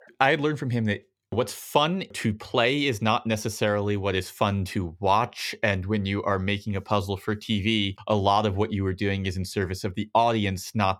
I had learned from him that. What's fun to play is not necessarily what is fun to watch and when you are making a puzzle for TV a lot of what you are doing is in service of the audience not